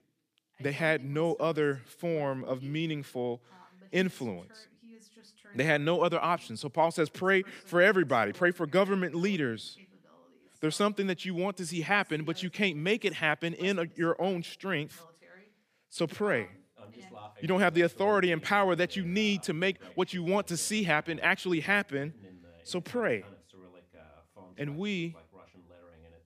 They had no other form of meaningful influence. They had no other options. So Paul says pray for everybody, pray for government leaders. There's something that you want to see happen but you can't make it happen in a, your own strength. So pray. You don't have the authority and power that you need to make what you want to see happen actually happen, so pray. And we